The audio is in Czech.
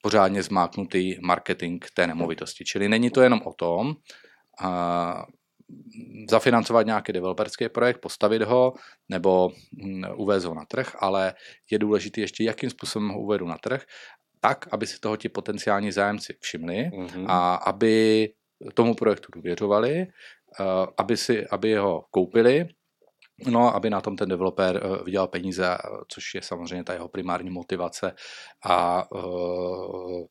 pořádně zmáknutý marketing té nemovitosti. Čili není to jenom o tom, zafinancovat nějaký developerský projekt, postavit ho nebo uvést ho na trh, ale je důležité ještě, jakým způsobem ho uvedu na trh tak, aby si toho ti potenciální zájemci všimli mm-hmm. a aby tomu projektu důvěřovali, aby si aby ho koupili, no, aby na tom ten developer vydělal peníze, což je samozřejmě ta jeho primární motivace, a